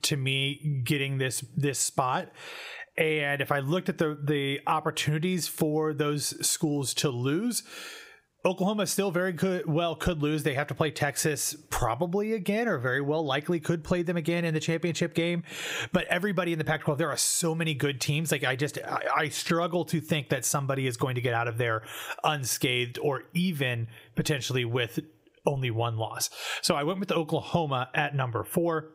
to me getting this this spot. And if I looked at the the opportunities for those schools to lose, Oklahoma still very could, well could lose. They have to play Texas probably again, or very well likely could play them again in the championship game. But everybody in the Pac-12, well, there are so many good teams. Like I just, I struggle to think that somebody is going to get out of there unscathed, or even potentially with only one loss. So I went with Oklahoma at number four.